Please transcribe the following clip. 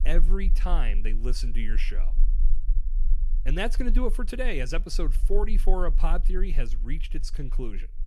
every time they listen to your show. And that's going to do it for today as episode 44 of Pod Theory has reached its conclusion.